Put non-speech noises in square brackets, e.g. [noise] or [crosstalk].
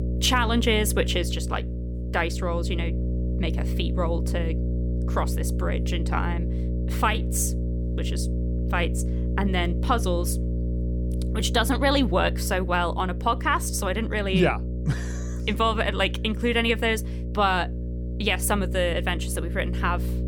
challenges which is just like dice rolls you know make a feet roll to cross this bridge in time fights which is fights and then puzzles which doesn't really work so well on a podcast so i didn't really yeah [laughs] Involve it and, like include any of those, but yes, yeah, some of the adventures that we've written have